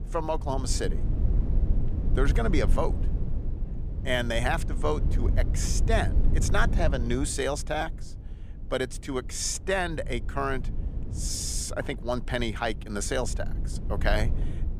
from Oklahoma City, there's going to be a vote. And they have to vote to extend. It's not to have a new sales tax, but it's to extend a current, I think, one penny hike in the sales tax. Okay.